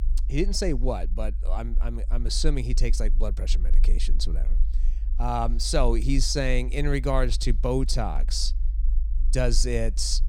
he didn't say what, but I'm, I'm, I'm assuming he takes like blood pressure medications, whatever. Um, so he's saying in regards to Botox, does it,